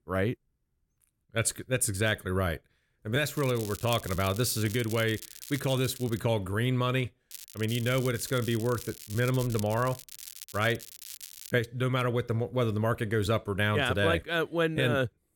right that's that's exactly right i mean that's really what we're talking about this is a good way we call this what we call green money i mean you know what it's going to be worth at minimum tomorrow right no matter what the whether the market goes up or down yeah, today like uh, when and, uh,